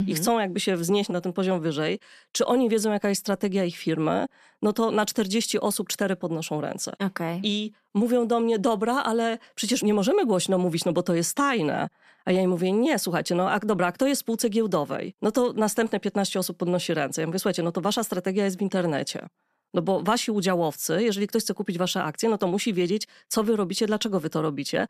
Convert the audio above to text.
i chcą jakby się wznieść na ten poziom wyżej, czy oni wiedzą jaka jest strategia ich firmy, no to na 40 osób 4 podnoszą ręce. Okay. I mówią do mnie, dobra, ale przecież nie możemy głośno mówić, no bo to jest tajne. A ja im mówię, nie, słuchajcie, no a, dobra, a kto jest w spółce giełdowej? No to następne 15 osób podnosi ręce. Ja mówię, słuchajcie, no to wasza strategia jest w internecie. No bo wasi udziałowcy, jeżeli ktoś chce kupić wasze akcje, no to musi wiedzieć, co wy robicie, dlaczego wy to robicie.